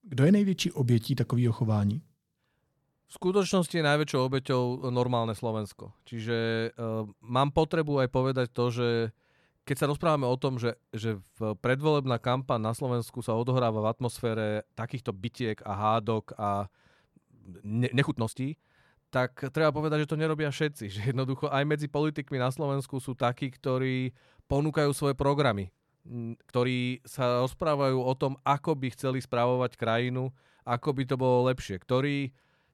Kto je najväčší obietí takového chování? V skutočnosti je najväčšou obeťou normálne Slovensko. Čiže mám potrebu aj povedať to, že keď sa rozprávame o tom, že, že v predvolebná kampa na Slovensku sa odohráva v atmosfére takýchto bitiek a hádok a nechutností, tak treba povedať, že to nerobia všetci. Že jednoducho aj medzi politikmi na Slovensku sú takí, ktorí ponúkajú svoje programy, ktorí sa rozprávajú o tom, ako by chceli správovať krajinu, ako by to bolo lepšie. Ktorí